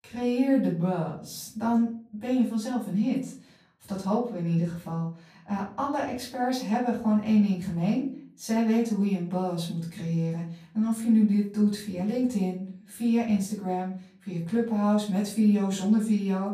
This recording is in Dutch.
creëer de buzz. Dan ben je vanzelf een hit. Of dat hopen we in ieder geval. Uh, alle experts hebben gewoon één ding gemeen. Zij weten hoe je een boss moet creëren. En of je nu dit doet via LinkedIn, via Instagram, via Clubhouse, met video, zonder video.